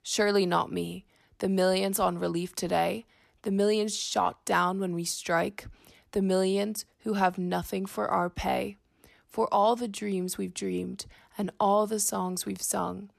Surely not me. The millions on relief today. The millions shot down when we strike. The millions who have nothing for our pay. For all the dreams we've dreamed and all the songs we've sung